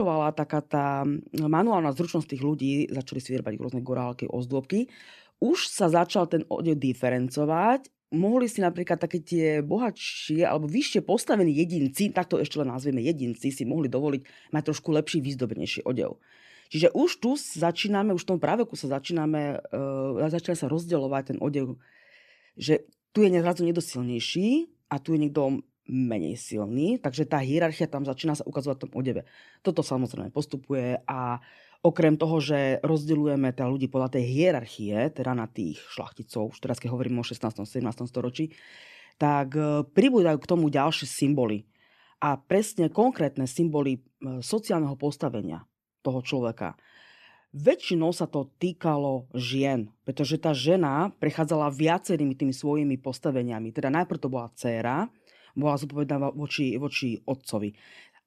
taká tá manuálna zručnosť tých ľudí, začali si vyrbať rôzne gorálky, ozdôbky, už sa začal ten odev diferencovať. Mohli si napríklad také tie bohačšie alebo vyššie postavení jedinci, tak to ešte len nazvieme jedinci, si mohli dovoliť mať trošku lepší, výzdobnejší odev. Čiže už tu začíname, už v tom práveku sa začíname, začala sa rozdielovať ten oddeľ. že tu je nezrazu niekto silnejší a tu je niekto menej silný, takže tá hierarchia tam začína sa ukazovať v tom odebe. Toto samozrejme postupuje a okrem toho, že rozdielujeme teda ľudí podľa tej hierarchie, teda na tých šlachticov, už teraz keď hovorím o 16. A 17. storočí, tak pribúdajú k tomu ďalšie symboly a presne konkrétne symboly sociálneho postavenia toho človeka. Väčšinou sa to týkalo žien, pretože tá žena prechádzala viacerými tými svojimi postaveniami. Teda najprv to bola dcéra, bola zodpovedná voči, voči, otcovi.